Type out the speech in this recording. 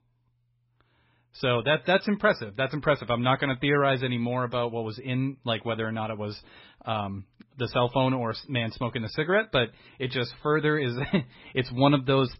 So that that's impressive. That's impressive. I'm not going to theorize any more about what was in, like whether or not it was um, the cell phone or a man smoking a cigarette. But it just further is, it's one of those